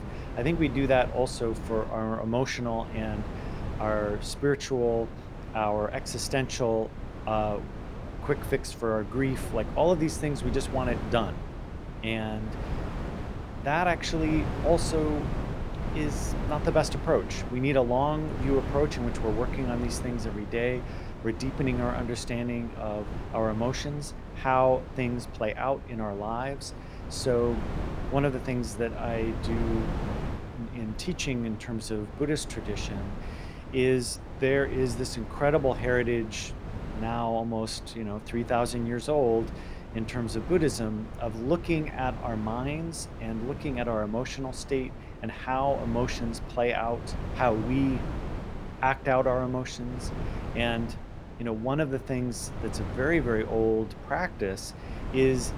I think we do that also for our emotional and our spiritual, our existential uh, quick fix for our grief, like all of these things, we just want it done and that actually also is not the best approach we need a long view approach in which we're working on these things every day we're deepening our understanding of our emotions how things play out in our lives so one of the things that i do in teaching in terms of buddhist tradition is there is this incredible heritage now almost you know 3000 years old in terms of buddhism of looking at our minds and looking at our emotional state and how emotions play out how we act out our emotions and you know one of the things that's a very very old practice is